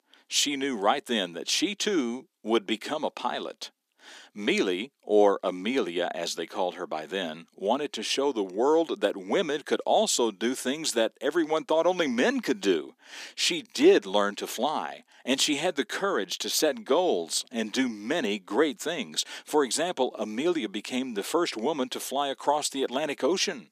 She knew right then that she too would become a pilot mealy or amelia as they called her by then wanted to show the world that women could also do things that everyone thought only men could do she did learn to fly and she had the courage to set goals and do many great things for example amelia became the first woman to fly across the atlantic ocean